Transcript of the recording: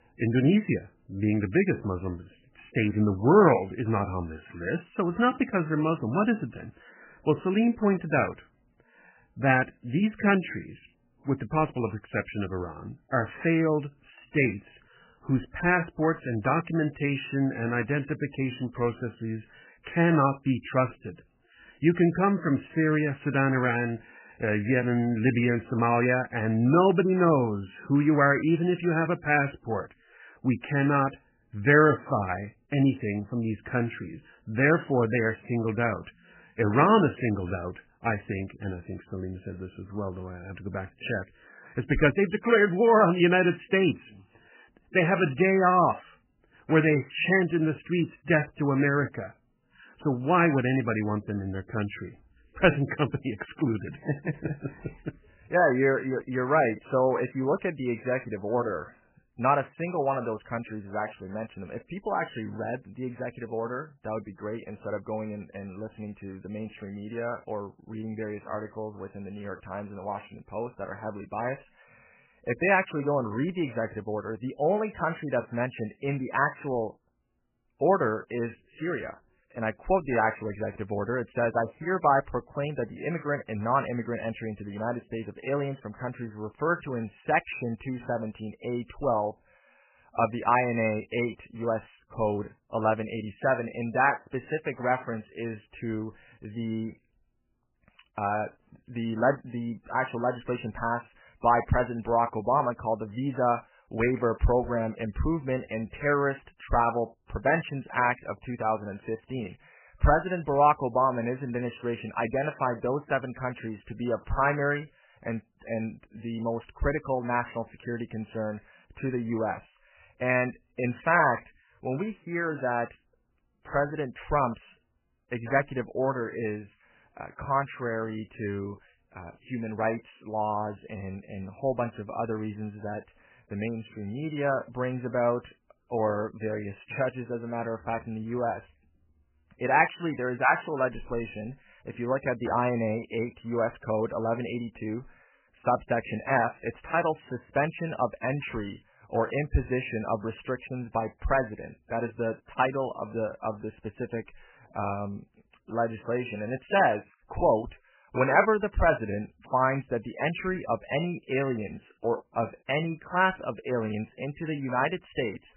indonesia being the biggest muslim st- state in the world is not on this list so it's not because they're muslim what is it then well salim pointed out that these countries, with the possible exception of Iran, are failed states whose passports and documentation and identification processes cannot be trusted. You can come from Syria, Sudan, Iran, uh, Yemen, Libya, and Somalia, and nobody knows who you are, even if you have a passport. We cannot verify anything from these countries. Therefore, they are singled out. Iran is singled out. I think, and I think Salima said this as well, though I have to go back to check, is because they've declared war on the United States. They have a day off where they chant in the streets death to America. So why would anybody want them in their country? Present company excluded. yeah, you're, you're, you're right. So if you look at the executive order, not a single one of those countries is actually mentioned them. If people actually read the executive order, that would be great instead of going and, and listening to the mainstream media or reading various articles within the New York Times and the Washington Post that are heavily biased. If they actually go and read the executive order, the only country that's mentioned in the actual order is Syria. And I quote the actual executive order. It says, "I hereby proclaim that the immigrant and non-immigrant entry into the United States of aliens from countries referred to in Section 217A12 of the INA, 8 U.S. Code 1187, and that specific reference is to the uh, the, le- the actual legislation passed by President Barack Obama called the Visa Waiver Program Improvement and Terrorist Travel." Preventions Act of 2015 President Barack Obama and his administration identified those seven countries to be a primary and and the most critical national security concern to the. US and in fact when we hear that President Trump's executive order is uh, contrary to uh, human rights laws and, and a whole bunch of other reasons that the mainstream media brings about, or various judges, as a matter of fact, in the US. It actually, there is actual legislation. If you look at the INA 8 US Code 1182, subsection F, it's titled Suspension of Entry or Imposition of Restrictions by President. That is the title of the, of the specific um, legislation. And it says, quote, Whenever the President finds that the entry of any aliens or of any class of aliens into the United States